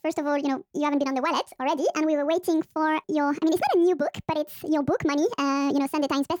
first of all, you know, you haven't been on the wallet already, and we were waiting for your. I mean, it's not a new book, but it's your book, Money, uh, you know, Sunday Times